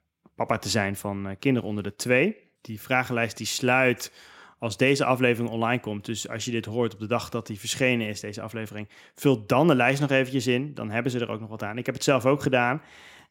Papa te zijn van kinderen onder de twee. Die vragenlijst die sluit. als deze aflevering online komt. Dus als je dit hoort op de dag dat die verschenen is. deze aflevering, vul dan de lijst nog eventjes in. Dan hebben ze er ook nog wat aan. Ik heb het zelf ook gedaan.